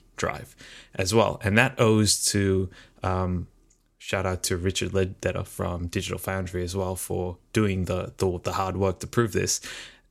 drive as well and that owes to um shout out to richard ledder from digital foundry as well for doing the, the the hard work to prove this